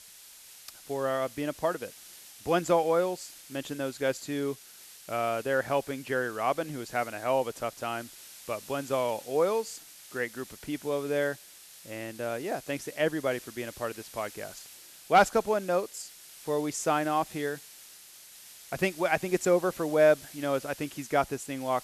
for uh, being a part of it. Blends Oils, mentioned those guys too. Uh, they're helping Jerry Robin, who is having a hell of a tough time. But Blends Oils, great group of people over there. And uh, yeah, thanks to everybody for being a part of this podcast. Last couple of notes. Before we sign off here, I think I think it's over for Webb. You know, I think he's got this thing